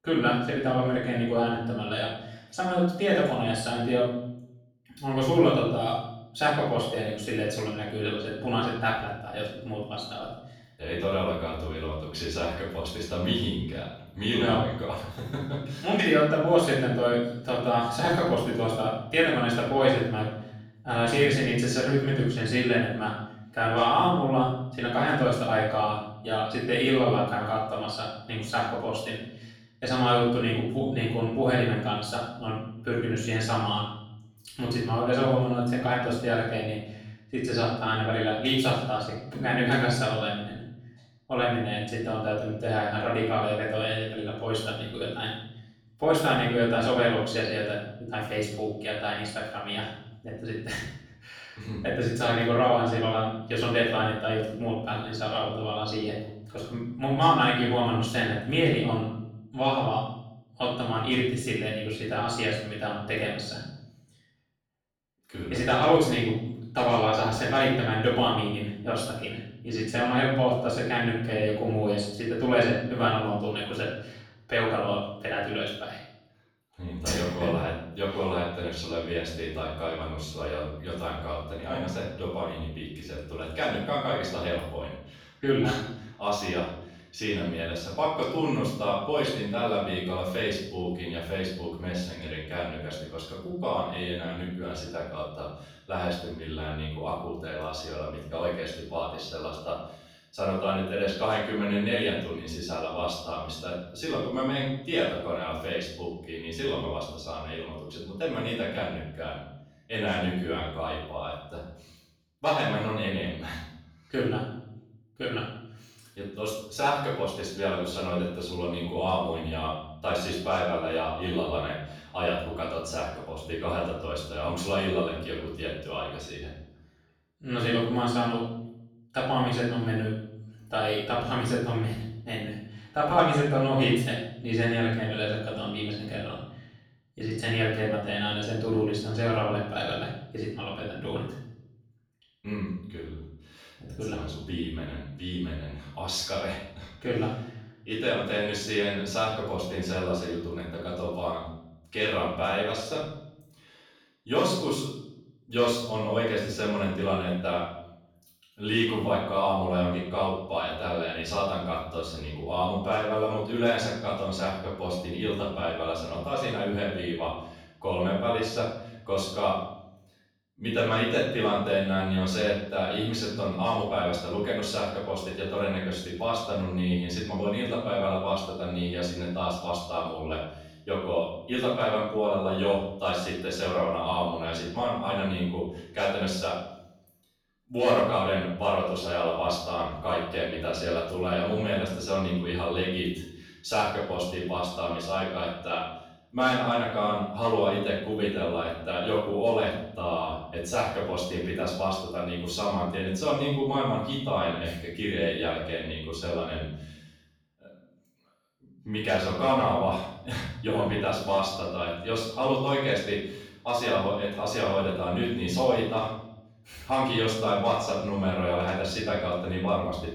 Kyllä, se pitää olla melkein niin kuin sama juttu tietokoneessa, en tiedä, onko sulla sähköpostia niin silleen, että sulle näkyy sellaiset punaiset täplät tai jotkut muut vastaavat. Ei todellakaan tule ilmoituksia sähköpostista mihinkään, milloinkaan. No, mun piti ottaa vuosi sitten toi, tota, sähköposti tuosta tietokoneesta pois, että mä ää, siirsin itse rytmityksen silleen, että mä käyn vaan aamulla siinä 12 aikaa ja sitten illalla käyn katsomassa niin sähköpostin. Ja sama juttu niin, pu, niin puhelimen kanssa, on pyrkinyt siihen samaan. Mutta sitten mä oon yleensä huomannut, että sen 12 jälkeen niin sit se saattaa aina välillä lipsahtaa se kännykän kanssa oleminen. oleminen että sitten on täytynyt tehdä ihan radikaaleja vetoja ja välillä poistaa niinku jotain poistaa niinku jotain sovelluksia sieltä, jotain Facebookia tai Instagramia, että sitten, mm-hmm. sit saa niinku rauhan jos on deadline tai jotkut muut päällä, niin saa rauha tavallaan siihen. Koska m- mä oon ainakin huomannut sen, että mieli on vahva ottamaan irti siitä niinku sitä asiasta, mitä on tekemässä. Kyllä. Ja sitä haluaisi niin kuin, tavallaan saada sen välittämään dopamiinin jostakin. Ja se on helppo ottaa se kännykkä ja joku muu, ja sitten tulee se hyvän olon tunne, kun se peukalo vedät ylöspäin. Niin, tai joku on, läht, joku on lähettänyt sulle viestiä tai kaivannut sua jotain kautta, niin aina se dopamiinipiikki sieltä tulee. Että kännykkä on kaikista helpoin Kyllä. asia, Siinä mielessä pakko tunnustaa, poistin tällä viikolla Facebookin ja Facebook Messengerin kännykästä, koska kukaan ei enää nykyään sitä kautta lähesty millään niin kuin akuuteilla asioilla, mitkä oikeasti vaatisi sellaista, sanotaan nyt edes 24 tunnin sisällä vastaamista. Että silloin kun mä menen tietokoneella Facebookiin, niin silloin mä vasta saan ne ilmoitukset, mutta en mä niitä kännykkään enää nykyään kaipaa, että vähemmän on enemmän. Kyllä, kyllä. Ja tuosta sähköpostista vielä, kun sanoit, että sulla on niin kuin aamuin ja, tai siis päivällä ja illalla ne ajat, kun katsot sähköpostia 12, ja onko sulla illallekin joku tietty aika siihen? No silloin, kun mä oon saanut tapaamiset on mennyt, tai tapaamiset on mennyt, mennyt tapaamiset on ohitse, niin sen jälkeen yleensä katson viimeisen kerran. Ja sitten sen jälkeen mä teen aina sen tudulistan seuraavalle päivälle, ja sitten mä lopetan duunit. Mm, kyllä. kyllä. Se on sun viimeinen, viimeinen askare. Kyllä. Itse on tehnyt siihen sähköpostiin sellaisen jutun, että katson vaan kerran päivässä. Joskus, jos on oikeasti sellainen tilanne, että liikun vaikka aamulla johonkin kauppaan ja tälleen, niin saatan katsoa sen niin kuin aamupäivällä, mutta yleensä katon sähköpostin iltapäivällä, sanotaan siinä 1-3 kolmen välissä, koska mitä mä itse tilanteen näen, niin on se, että ihmiset on aamupäivästä lukenut sähköpostit ja todennäköisesti vastannut niihin. Sitten mä voin iltapäivällä vastata niihin ja sitten ne taas vastaa mulle joko iltapäivän puolella jo tai sitten seuraavana aamuna. Ja sitten mä oon aina niin kuin käytännössä vuorokauden varoitusajalla vastaan kaikkeen, mitä siellä tulee. Ja mun mielestä se on niin kuin ihan legit sähköpostiin vastaamisaika, että... Mä en ainakaan halua itse kuvitella, että joku ole että sähköpostiin pitäisi vastata niin kuin saman tien, että se on niin kuin maailman hitain ehkä kirjeen jälkeen niin kuin sellainen, mikä se on kanava, johon mm. pitäisi vastata, et jos haluat oikeasti, että asia, et asia hoidetaan nyt, niin soita, hanki jostain WhatsApp-numero ja lähetä sitä kautta, niin varmasti